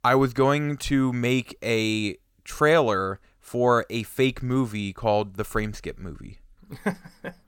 i was going to make a trailer for a fake movie called the frameskip movie.